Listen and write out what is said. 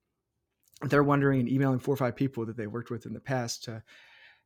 They're wondering and emailing four or five people that they worked with in the past to